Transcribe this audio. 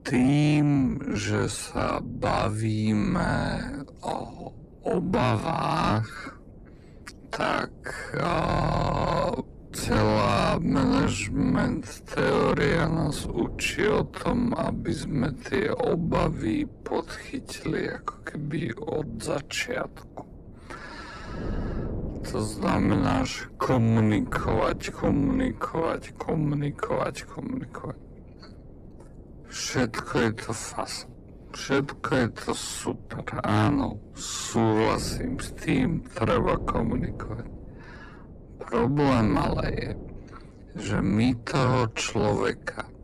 Tým, že sa bavíme o obavách, tak uh, celá management teória nás učí o tom, aby sme tie obavy podchytili ako keby od začiatku. To znamená, že komunikovať, komunikovať, komunikovať, komunikovať. Všetko je to fasa. Všetko je to super. Áno, súhlasím s tým, treba komunikovať. Problém ale je, že my toho človeka,